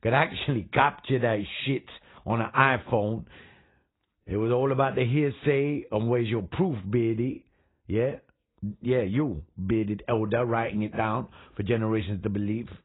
could actually capture that shit on an iphone it was all about the hearsay and where's your proof baby yeah yeah you bearded elder writing it down for generations to believe.